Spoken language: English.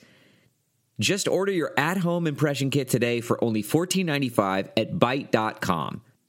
Just order your at home impression kit today for only $14.95 at bite.com.